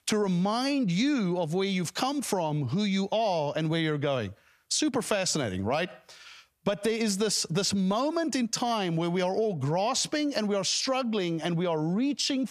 to remind you of where you've come from, who you are, and where you're going. Super fascinating, right? But there is this, this moment in time where we are all grasping and we are struggling and we are reaching